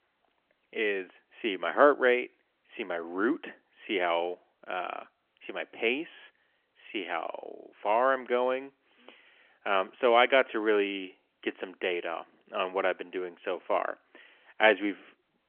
is see my heart rate, see my route, see how. Uh, See my pace, see how far I'm going. Um, so I got to really get some data on what I've been doing so far. As we've